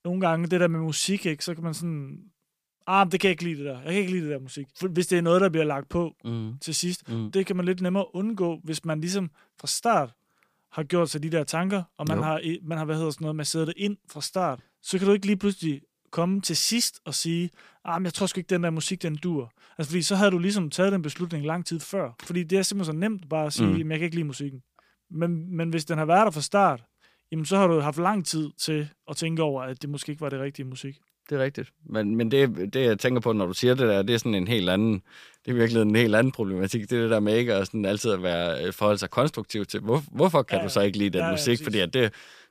Nogle gange det der med musik, ikke, så kan man sådan Ah, det kan jeg ikke lide det der. Jeg kan ikke lide det der musik. For hvis det er noget der bliver lagt på mm. til sidst, mm. det kan man lidt nemmere undgå, hvis man ligesom fra start har gjort sig de der tanker, og man yeah. har man har hvad hedder sådan noget man sætte det ind fra start, så kan du ikke lige pludselig komme til sidst og sige, ah, men jeg tror sgu ikke, den der musik den dur. Altså fordi så har du ligesom taget den beslutning lang tid før, fordi det er simpelthen så nemt bare at sige, mm. jeg kan ikke lide musikken. Men men hvis den har været der fra start, jamen, så har du haft lang tid til at tænke over, at det måske ikke var det rigtige musik det er rigtigt. Men, men det, det, jeg tænker på, når du siger det der, det er sådan en helt anden, det er virkelig en helt anden problematik, det er det der med ikke at sådan altid at være forholde sig konstruktiv til, hvor, hvorfor kan ja, du så ikke lide den ja, musik? Ja, fordi at det,